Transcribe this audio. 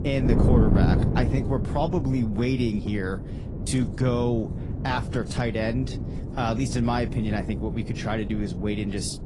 in the quarterback i think we're probably waiting here to go after tight end uh, at least in my opinion i think what we could try to do is wait and just